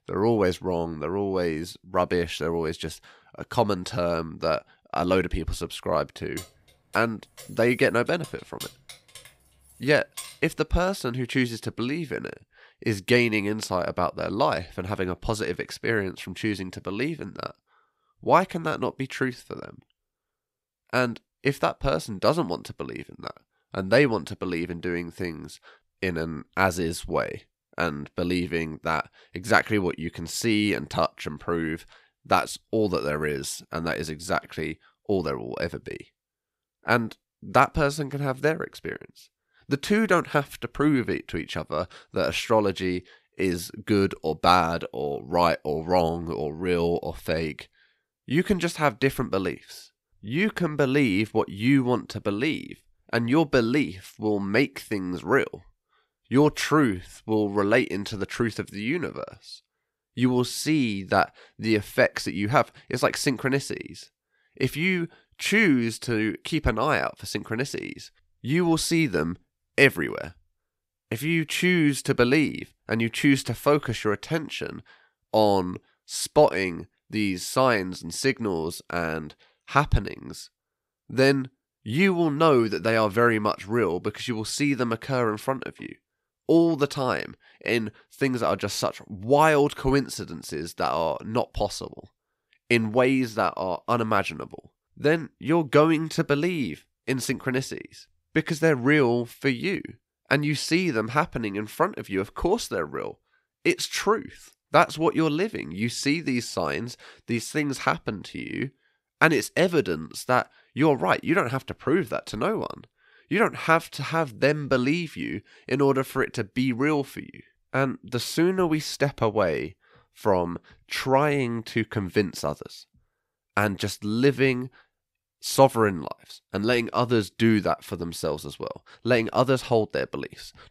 They're always wrong. They're always rubbish. They're always just a common term that a load of people subscribe to. And they get no benefit from it. Yet, if the person who chooses to believe in it is gaining insight about their life and having a positive experience from choosing to believe in that, why can that not be truth for them? And if that person doesn't want to believe in that, and they want to believe in doing things in an as is way, and believing that exactly what you can see and touch and prove, that's all that there is, and that is exactly all there will ever be, and that person can have their experience. The two don't have to prove it to each other that astrology is good or bad, or right or wrong, or real or fake. You can just have different beliefs. You can believe what you want to believe, and your belief will make things real. Your truth will relate into the truth of the universe. You will see that the effects that you have, it's like synchronicities. If you choose to keep an eye out for synchronicities, you will see them everywhere. If you choose to believe and you choose to focus your attention on spotting, these signs and signals and happenings, then you will know that they are very much real because you will see them occur in front of you all the time in things that are just such wild coincidences that are not possible in ways that are unimaginable. Then you're going to believe in synchronicities because they're real for you and you see them happening in front of you. Of course, they're real, it's truth. That's what you're living. You see these signs, these things happen to you, and it's evidence that you're right. You don't have to prove that to no one. You don't have to have them believe you in order for it to be real for you. And the sooner we step away from trying to convince others and just living. Sovereign lives and letting others do that for themselves as well. Letting others hold their beliefs,